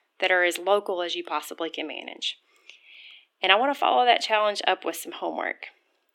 that are as local as you possibly can manage. And I want to follow that challenge up with some homework.